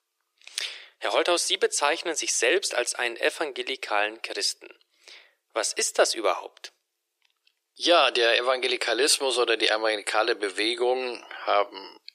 Herr Holthaus, Sie bezeichnen sich selbst als einen evangelikalen Christen. Was ist das überhaupt? Ja, der Evangelikalismus oder die Evangelikale Bewegung haben